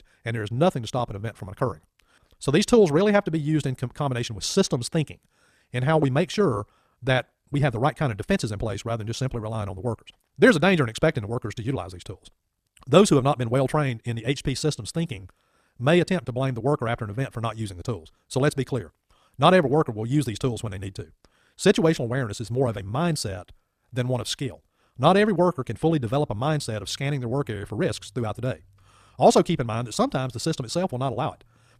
and there is nothing to stop an event from occurring. So, these tools really have to be used in combination with systems thinking and how we make sure that we have the right kind of defenses in place rather than just simply relying on the workers. There's a danger in expecting the workers to utilize these tools. Those who have not been well trained in the HP systems thinking may attempt to blame the worker after an event for not using the tools. So let's be clear. Not every worker will use these tools when they need to. Situational awareness is more of a mindset than one of skill. Not every worker can fully develop a mindset of scanning their work area for risks throughout the day. Also keep in mind that sometimes the system itself will not allow it.